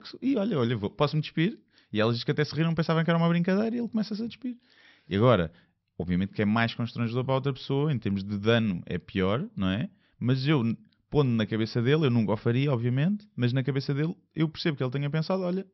e olha, olha, posso-me despir? E ela diz que até se riram, pensavam que era uma brincadeira e ele começa-se a despir. E agora, obviamente que é mais constrangedor para outra pessoa, em termos de dano, é pior, não é? Mas eu, pondo na cabeça dele, eu nunca o faria, obviamente, mas na cabeça dele eu percebo que ele tenha pensado: olha,